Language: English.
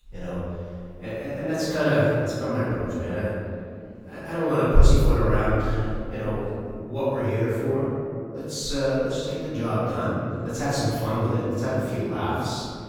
you know and, and that's kind of that's been my approach man i, I don't want to pussyfoot around you know what we're here for Let's uh, let's just get the job done. Let's have some fun with it. Let's have a few laughs.